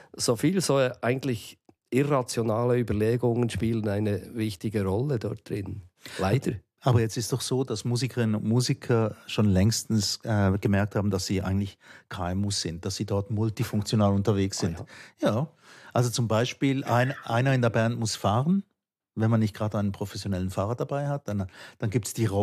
so viel soll eigentlich, Irrationale Überlegungen spielen eine wichtige Rolle dort drin. Leider. Aber jetzt ist doch so, dass Musikerinnen und Musiker schon längstens äh, gemerkt haben, dass sie eigentlich Mus sind, dass sie dort multifunktional unterwegs sind. Ah, ja. ja. Also zum Beispiel, ein, einer in der Band muss fahren, wenn man nicht gerade einen professionellen Fahrer dabei hat. Dann, dann gibt es die